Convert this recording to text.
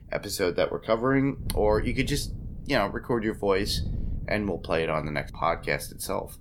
episode that we're covering. Or you could just, you know, record your voice and we'll play it on the next podcast itself.